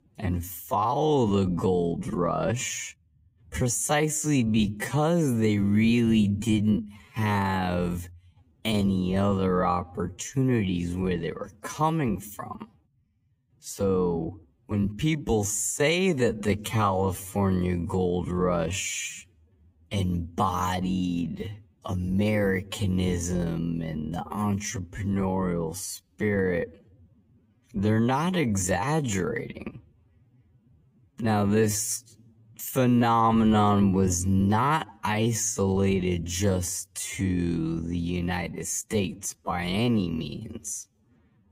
and follow the gold rush precisely because they really didn't have any other opportunities where they were coming from. So when people say that the California gold rush embodied Americanism and the entrepreneurial spirit, they're not exaggerating. Now this Phenomenon was not isolated just to the United States by any means.